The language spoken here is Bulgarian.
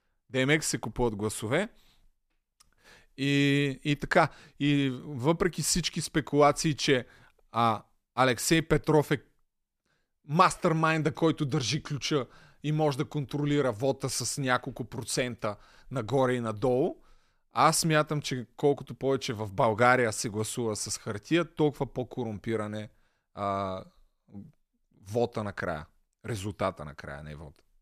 ДМХ се купуват гласове. И, и, така. И въпреки всички спекулации, че а, Алексей Петров е мастермайнда, който държи ключа и може да контролира вота с няколко процента нагоре и надолу, аз смятам, че колкото повече в България се гласува с хартия, толкова по-корумпиране вота накрая. Резултата накрая, не вота.